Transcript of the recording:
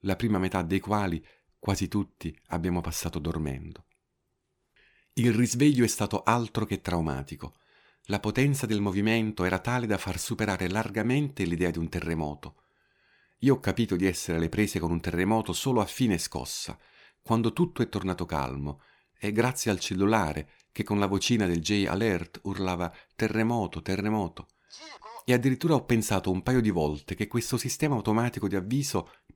la prima metà dei quali quasi tutti abbiamo passato dormendo. Il risveglio è stato altro che traumatico. La potenza del movimento era tale da far superare largamente l'idea di un terremoto. Io ho capito di essere alle prese con un terremoto solo a fine scossa, quando tutto è tornato calmo, e grazie al cellulare che con la vocina del J-Alert urlava terremoto, terremoto. E addirittura ho pensato un paio di volte che questo sistema automatico di avviso